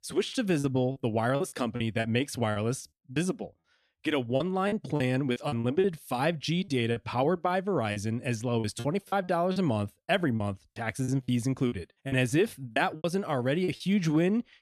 Switch to Visible, the wireless company that makes wireless visible. Get a one line plan with unlimited 5G data powered by Verizon as low as $25 a month, every month, taxes and fees included. And as if that wasn't already a huge win,